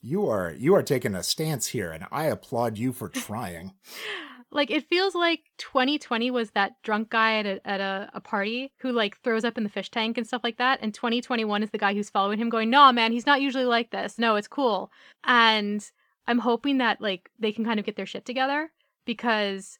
You are you are taking a stance here and I applaud you for trying. Like, it feels like 2020 was that drunk guy at, a, at a, a party who like throws up in the fish tank and stuff like that. And 2021 is the guy who's following him going, No, nah, man, he's not usually like this. No, it's cool. And I'm hoping that like they can kind of get their shit together because